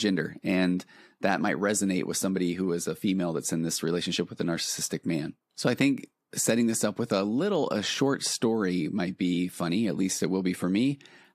and that might resonate with somebody who is a female that's in this relationship with a narcissistic man so i think setting this up with a little a short story might be funny at least it will be for me